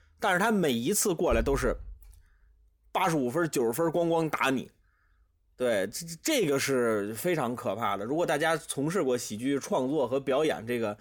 但是他每一次过来都是八十五分、九十分，咣咣打你。对，这这个是非常可怕的。如果大家从事过喜剧创作和表演，这个